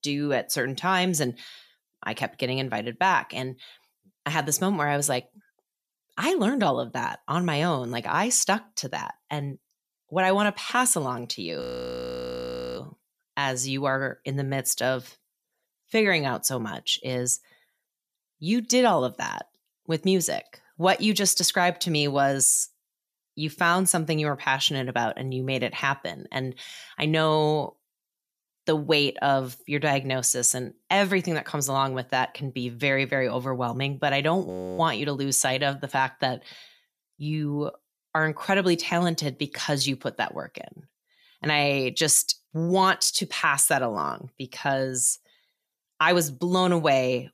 do at certain times. And I kept getting invited back. And I had this moment where I was like, I learned all of that on my own. Like I stuck to that. And what I want to pass along to you as you are in the midst of figuring out so much is you did all of that with music. What you just described to me was. You found something you were passionate about and you made it happen. And I know the weight of your diagnosis and everything that comes along with that can be very, very overwhelming, but I don't want you to lose sight of the fact that you are incredibly talented because you put that work in. And I just want to pass that along because I was blown away